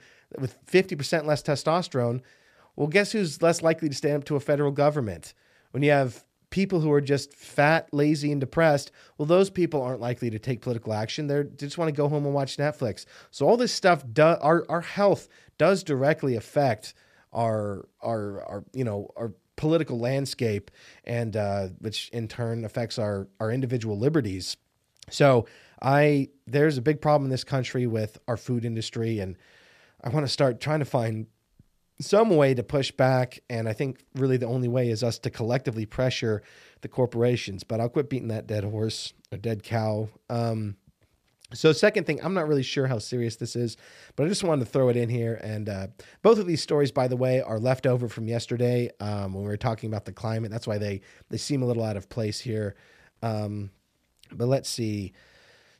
with fifty percent less testosterone, well, guess who's less likely to stand up to a federal government? When you have people who are just fat, lazy, and depressed, well, those people aren't likely to take political action. They're, they just want to go home and watch Netflix. So all this stuff, do, our our health, does directly affect. Our our our you know our political landscape, and uh, which in turn affects our our individual liberties. So I there's a big problem in this country with our food industry, and I want to start trying to find some way to push back. And I think really the only way is us to collectively pressure the corporations. But I'll quit beating that dead horse, a dead cow. Um, so second thing, I'm not really sure how serious this is, but I just wanted to throw it in here. And uh, both of these stories, by the way, are left over from yesterday um, when we were talking about the climate. That's why they, they seem a little out of place here. Um, but let's see.